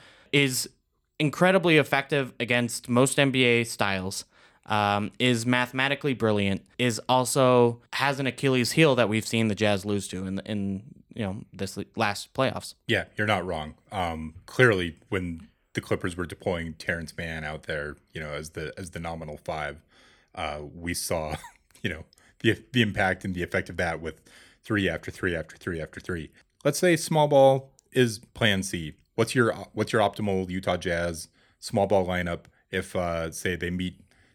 is incredibly effective against most NBA styles. Um, is mathematically brilliant. Is also has an Achilles heel that we've seen the Jazz lose to in in you know this last playoffs. Yeah, you're not wrong. Um, clearly, when the Clippers were deploying Terrence Mann out there, you know as the as the nominal five, uh, we saw, you know the the impact and the effect of that with three after three after three after three. Let's say small ball is Plan C. What's your what's your optimal Utah Jazz small ball lineup if uh, say they meet.